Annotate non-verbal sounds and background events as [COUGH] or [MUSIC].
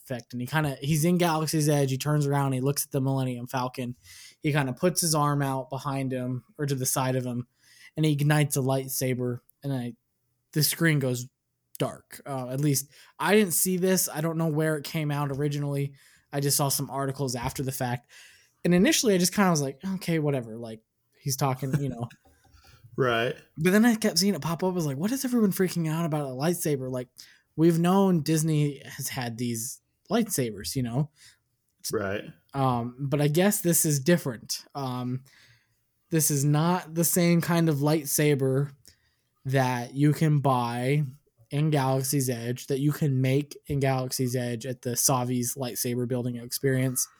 And he kind of, he's in Galaxy's Edge. He turns around. He looks at the Millennium Falcon. He kind of puts his arm out behind him or to the side of him and he ignites a lightsaber. And I, the screen goes dark. Uh, at least I didn't see this. I don't know where it came out originally. I just saw some articles after the fact. And initially, I just kind of was like, okay, whatever. Like, He's talking, you know. [LAUGHS] right. But then I kept seeing it pop up. I was like, what is everyone freaking out about a lightsaber? Like, we've known Disney has had these lightsabers, you know. Right. Um, but I guess this is different. Um, this is not the same kind of lightsaber that you can buy in Galaxy's Edge, that you can make in Galaxy's Edge at the Savvy's lightsaber building experience.